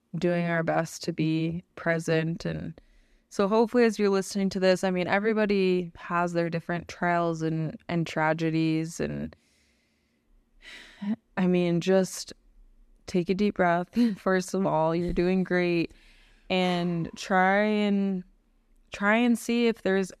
doing our best to be present. And so hopefully, as you're listening to this, I mean, everybody has their different trials and, and tragedies. And I mean, just take a deep breath. First of all, you're doing great and try and. Try and see if there's